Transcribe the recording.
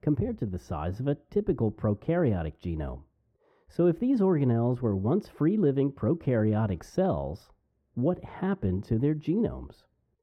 compared to the size of a typical prokaryotic genome. So, if these organelles were once free living prokaryotic cells, what happened to their genomes?